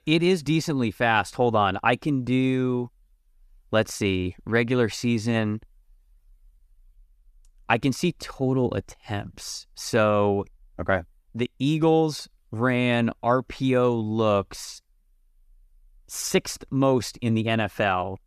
it is decently fast. Hold on. I can do... Let's see. Regular season. I can see total attempts. So... Okay. The Eagles... Ran RPO looks sixth most in the NFL,